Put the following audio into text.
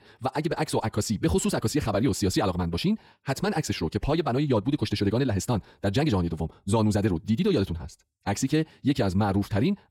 و اگه به عکس و عکاسی به خصوص عکاسی خبری و سیاسی علاقمند باشین، حتما عکسش رو که پای بنای یادبود کشته شدگان لهستان در جنگ جهانی دوم زانو زده رو دیدید و یادتون هست عکسی که یکی از معروف ترین